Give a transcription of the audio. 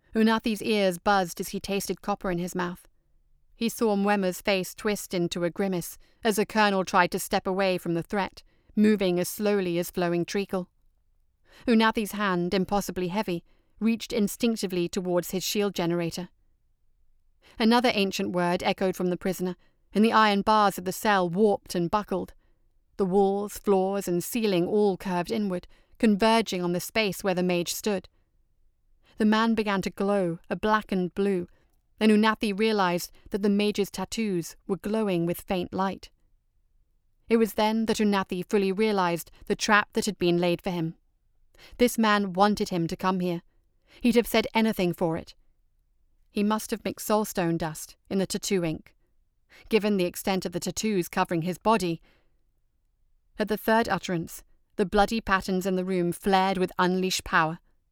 Unathi's ears buzzed as he tasted copper in his mouth. He saw Mwema's face twist into a grimace as a colonel tried to step away from the threat, moving as slowly as flowing treacle. Unathi's hand, impossibly heavy, reached instinctively towards his shield generator. Another ancient word echoed from the prisoner— and the iron bars of the cell warped and buckled. The walls, floors, and ceiling all curved inward, converging on the space where the mage stood. The man began to glow a blackened blue, and Unathi realized that the mage's tattoos were glowing with faint light. It was then that Unathi fully realized the trap that had been laid for him. This man wanted him to come here. He'd have said anything for it. He must have mixed soulstone dust in the tattoo ink given the extent of the tattoos covering his body. At the third utterance, the bloody patterns in the room flared with unleashed power.